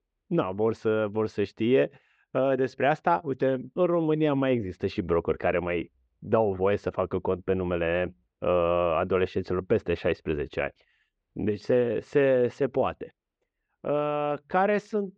nu, vor să vor să știe. Despre asta, uite, în România mai există și brocuri care mai dau voie să facă cont pe numele uh, adolescenților peste 16 ani. Deci se, se, se poate. Uh, care sunt